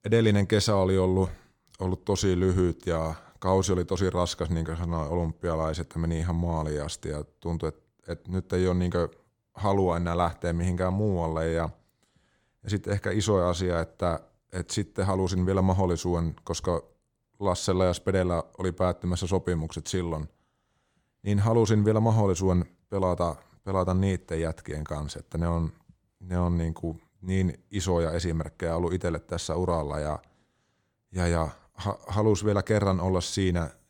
edellinen kesä oli ollut ollut tosi lyhyt ja kausi oli tosi raskas, niin kuin sanoin, olympialaiset että meni ihan maaliin asti ja tuntui, että, että nyt ei ole niinkö halua enää lähteä mihinkään muualle. Ja, ja sitten ehkä iso asia, että, että, sitten halusin vielä mahdollisuuden, koska Lassella ja Spedellä oli päättymässä sopimukset silloin, niin halusin vielä mahdollisuuden pelata, pelata niiden jätkien kanssa, että ne on, ne on niin, niin, isoja esimerkkejä ollut itselle tässä uralla ja, ja, ja, Ha- halus vielä kerran olla siinä,